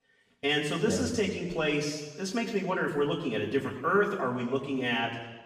And so this yeah. is taking place. This makes me wonder if we're looking at a different Earth. Are we looking at